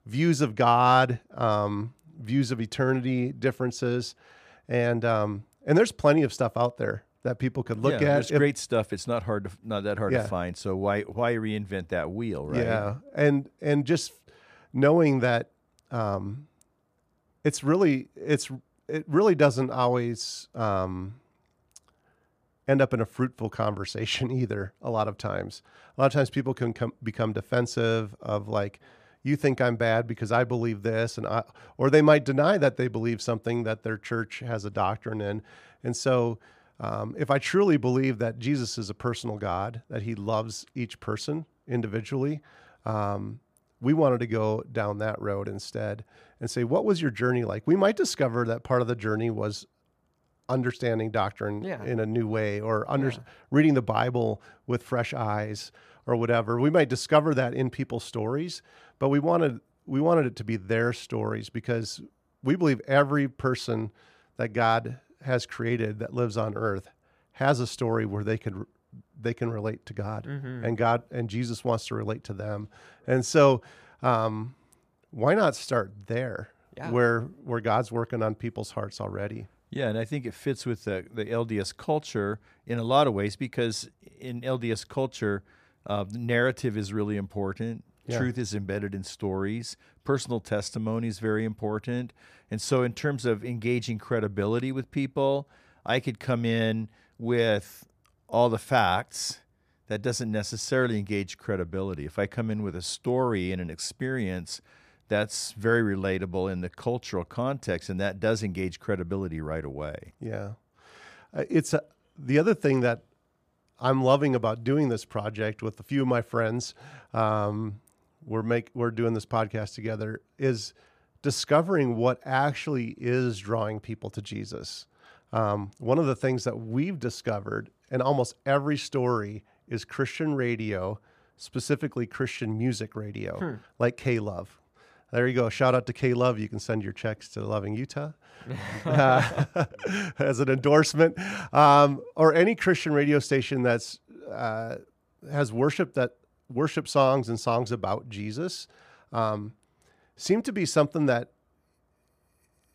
views of God, um, views of eternity, differences, and um, and there's plenty of stuff out there that people could look yeah, at. There's if, great stuff. It's not hard to not that hard yeah. to find. So why why reinvent that wheel, right? Yeah, and and just knowing that um, it's really it's it really doesn't always. Um, End up in a fruitful conversation. Either a lot of times, a lot of times people can come, become defensive of like, you think I'm bad because I believe this, and I or they might deny that they believe something that their church has a doctrine in. And so, um, if I truly believe that Jesus is a personal God that He loves each person individually, um, we wanted to go down that road instead and say, what was your journey like? We might discover that part of the journey was. Understanding doctrine yeah. in a new way, or under- yeah. reading the Bible with fresh eyes, or whatever, we might discover that in people's stories. But we wanted we wanted it to be their stories because we believe every person that God has created that lives on Earth has a story where they could they can relate to God mm-hmm. and God and Jesus wants to relate to them. And so, um, why not start there yeah. where, where God's working on people's hearts already? Yeah, and I think it fits with the, the LDS culture in a lot of ways because in LDS culture, uh, narrative is really important. Yeah. Truth is embedded in stories. Personal testimony is very important. And so, in terms of engaging credibility with people, I could come in with all the facts that doesn't necessarily engage credibility. If I come in with a story and an experience, that's very relatable in the cultural context, and that does engage credibility right away. Yeah. It's a, the other thing that I'm loving about doing this project with a few of my friends, um, we're, make, we're doing this podcast together, is discovering what actually is drawing people to Jesus. Um, one of the things that we've discovered in almost every story is Christian radio, specifically Christian music radio, hmm. like K Love. There you go. Shout out to K Love. You can send your checks to Loving Utah uh, as an endorsement, um, or any Christian radio station that uh, has worship that worship songs and songs about Jesus um, seem to be something that